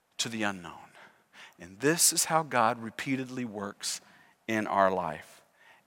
to the unknown. And this is how God repeatedly works in our life.